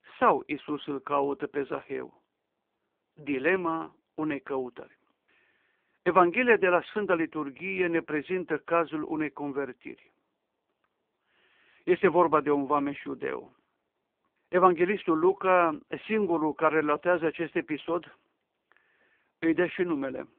sau Isus îl caută pe Zaheu? Dilema unei căutări Evanghelia de la Sfânta Liturghie ne prezintă cazul unei convertiri. Este vorba de un vame judeu Evanghelistul Luca, singurul care relatează acest episod, îi dă și numele.